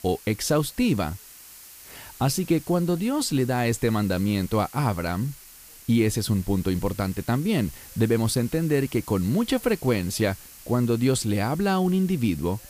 o exhaustiva. Así que cuando Dios le da este mandamiento a Abraham, y ese es un punto importante también, debemos entender que con mucha frecuencia, cuando Dios le habla a un individuo,